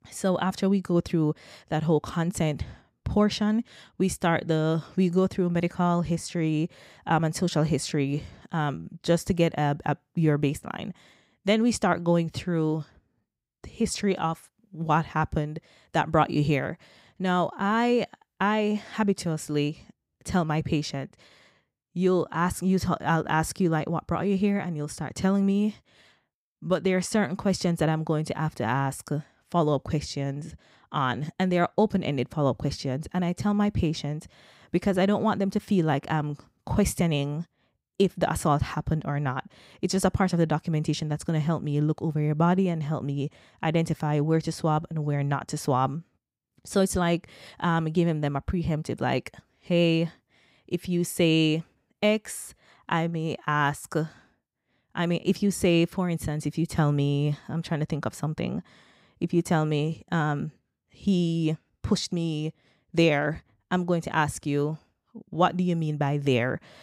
So after we go through that whole content, Portion. We start the. We go through medical history um, and social history um, just to get a, a, your baseline. Then we start going through the history of what happened that brought you here. Now, I I habitually tell my patient, you'll ask you. T- I'll ask you like, what brought you here, and you'll start telling me. But there are certain questions that I'm going to have to ask follow up questions. On and they are open ended follow up questions. And I tell my patients because I don't want them to feel like I'm questioning if the assault happened or not. It's just a part of the documentation that's going to help me look over your body and help me identify where to swab and where not to swab. So it's like um, giving them a preemptive, like, hey, if you say X, I may ask, I mean, if you say, for instance, if you tell me, I'm trying to think of something, if you tell me, um, he pushed me there i'm going to ask you what do you mean by there